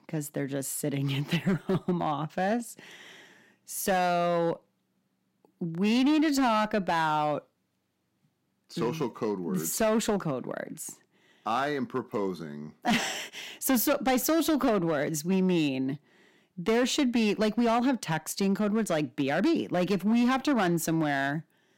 cuz they're just sitting in their home office. So we need to talk about social code words. Social code words. I am proposing So so by social code words we mean there should be like we all have texting code words like BRB like if we have to run somewhere